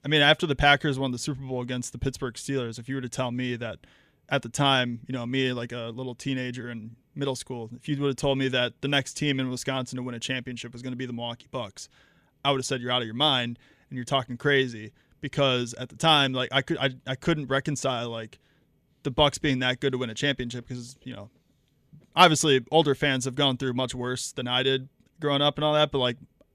i mean after the packers won the super bowl against the pittsburgh steelers if you were to tell me that at the time you know me like a little teenager and middle school if you would have told me that the next team in wisconsin to win a championship was going to be the milwaukee bucks i would have said you're out of your mind and you're talking crazy because at the time like i could I, I couldn't reconcile like the bucks being that good to win a championship because you know obviously older fans have gone through much worse than i did growing up and all that but like my